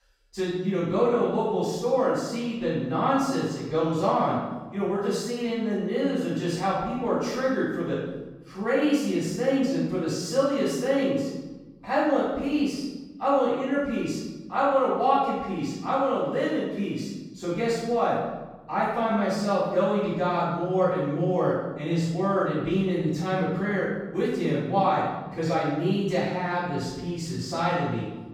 to, you know, go to a local store and see the nonsense that goes on. You know, we're just seeing in the news of just how people are triggered for the craziest things and for the silliest things. I want peace. I want inner peace. I want to walk in peace. I want to live in peace. So guess what? I find myself going to God more and more and his word and being in the time of prayer with him. Why? Because I need to have this peace inside of me